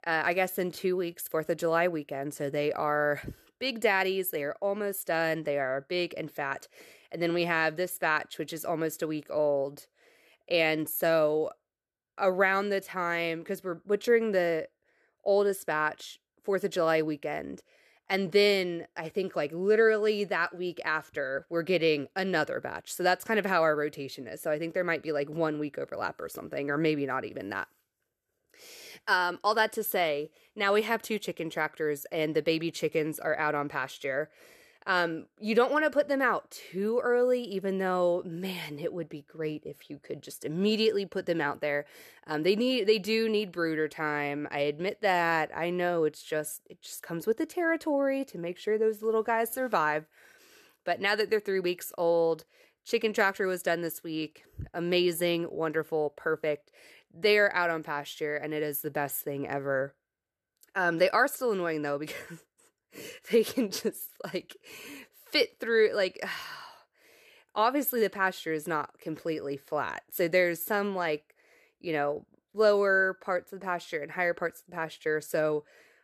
I guess, in two weeks, Fourth of July weekend. So they are big daddies. They are almost done. They are big and fat. And then we have this batch, which is almost a week old. And so around the time cuz we're butchering the oldest batch 4th of July weekend and then i think like literally that week after we're getting another batch so that's kind of how our rotation is so i think there might be like one week overlap or something or maybe not even that um all that to say now we have two chicken tractors and the baby chickens are out on pasture um, you don't want to put them out too early, even though man, it would be great if you could just immediately put them out there. Um, they need, they do need brooder time. I admit that. I know it's just, it just comes with the territory to make sure those little guys survive. But now that they're three weeks old, chicken tractor was done this week. Amazing, wonderful, perfect. They are out on pasture, and it is the best thing ever. Um, they are still annoying though because. They can just like fit through, like, obviously, the pasture is not completely flat. So, there's some like, you know, lower parts of the pasture and higher parts of the pasture. So,